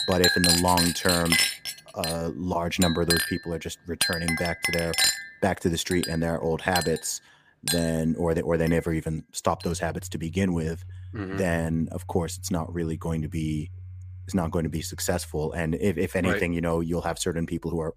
but if in the long term a large number of those people are just returning back to their back to the street and their old habits then or they or they never even stop those habits to begin with mm-hmm. then of course it's not really going to be is not going to be successful and if, if anything right. you know you'll have certain people who are